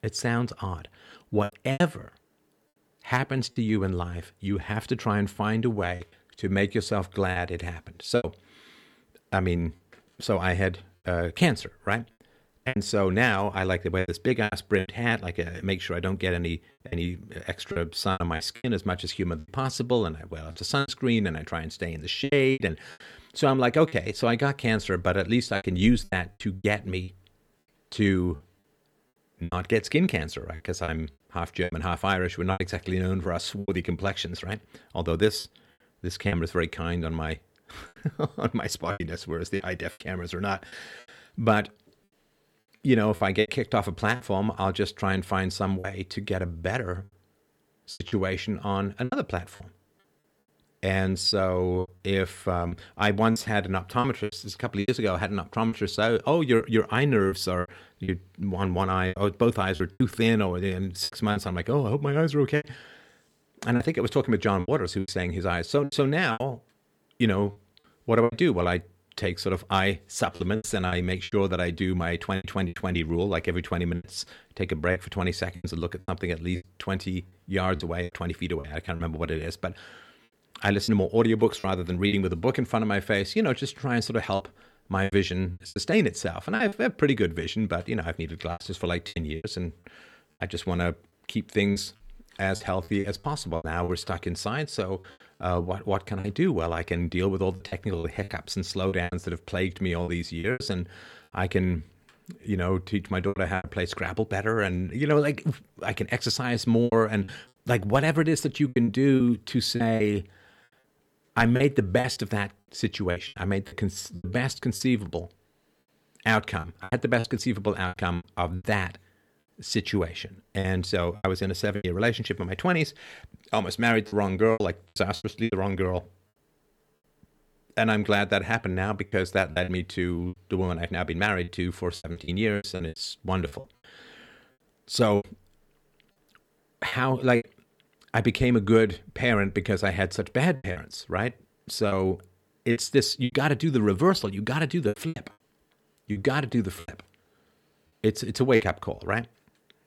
It sounds odd. Whatever happens to you in life, you have to try and find a way to make yourself glad it happened. So, I mean, so I had uh, cancer, right? And so now I like to wear this big ass brimmed hat, like a, make sure I don't get any, any extra sun on my skin as much as humanly possible. And I wear lots of sunscreen and I try and stay in the shade. And so I'm like, okay, so I got cancer, but at least I can use that to get me to not get skin cancer, right? Because I'm half German, half Irish. We're not exactly known for our swarthy complexions, right? Although this, this camera is very kind on my, on my spottiness, whereas the high def cameras are not, but you know if i get kicked off a platform i'll just try and find some way to get a better situation on another platform and so if um, i once had an optometrist is a couple of years ago i had an optometrist say, oh your your eye nerves are you one one eye or both eyes are too thin or in six months i'm like oh i hope my eyes are okay and i think it was talking with john waters who was saying his eyes so so now you know what do i do well i Take sort of eye supplements, and I make sure that I do my 20, 20 20 rule like every 20 minutes, take a break for 20 seconds and look at something at least 20 yards away or 20 feet away. I can't remember what it is, but I listen to more audiobooks rather than reading with a book in front of my face, you know, just try and sort of help my vision sustain itself. And I have a pretty good vision, but you know, I've needed glasses for like 10 years, and I just want to keep things as healthy as possible. Now we're stuck inside, so. Uh, what, what can I do? Well, I can deal with all the technical hiccups and slowdowns that have plagued me all these years, and I can, you know, teach my daughter how to play Scrabble better, and you know, like I can exercise more, and like whatever it is that you can do to say, I made the best of that situation. I made the con- the best conceivable outcome. I had the best conceivable outcome of that situation and so i was in a seven year relationship in my 20s almost married the wrong girl like disastrously the wrong girl and i'm glad that happened now because that led me to the woman i've now been married to for 17 years and it's wonderful so how like i became a good parent because i had such bad parents right so it's this you gotta do the reversal you gotta do the flip you gotta do the flip it's it's a wake up call right